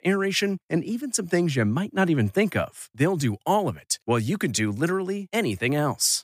aeration, and even some things you might not even think of. They'll do all of it, while well, you can do literally anything else.